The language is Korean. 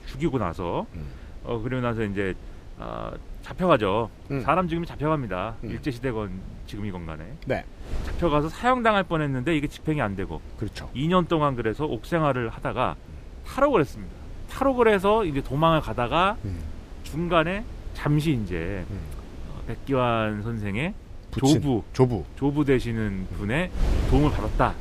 죽이고 나서 음. 어 그리고 나서 이제 어, 잡혀가죠 음. 사람 죽이면 잡혀갑니다 음. 일제 시대 건 지금 이 건간에 네. 잡혀가서 사형당할 뻔했는데 이게 집행이 안 되고 그렇죠 2년 동안 그래서 옥생활을 하다가 음. 탈옥을 했습니다 탈옥을 해서 이제 도망을 가다가 음. 중간에 잠시 이제 음. 어 백기환 선생의 부친, 조부 조부 조부 되시는 음. 분의 좀 도움을 받았다.